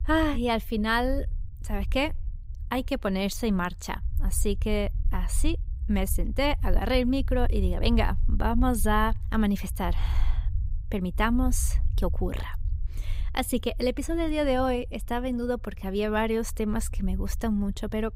Ah, y al final, ¿sabes qué? Hay que ponerse en marcha. Así que así me senté, agarré el micro y diga, venga, vamos a, a manifestar, permitamos que ocurra. Así que el episodio de día de hoy está vendido porque había varios temas que me gustan mucho, pero